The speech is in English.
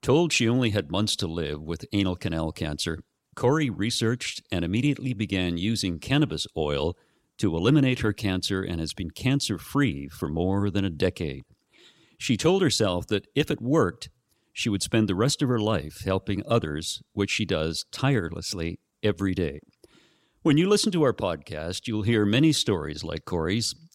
Told she only had months to live with anal canal cancer, Corey researched and immediately began using cannabis oil to eliminate her cancer and has been cancer free for more than a decade. She told herself that if it worked, she would spend the rest of her life helping others, which she does tirelessly every day. When you listen to our podcast, you'll hear many stories like Corey's,